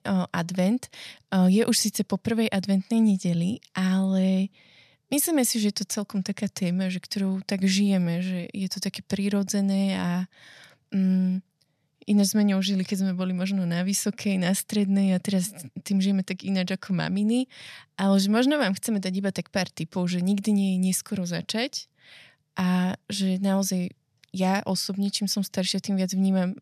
o, advent. O, je už síce po prvej adventnej nedeli, ale myslíme si, že je to celkom taká téma, že ktorú tak žijeme, že je to také prírodzené a mm, Iné sme ňou keď sme boli možno na vysokej, na strednej a teraz tým žijeme tak ináč ako maminy. Ale že možno vám chceme dať iba tak pár typov, že nikdy nie je neskoro začať a že naozaj ja osobne, čím som staršia, tým viac vnímam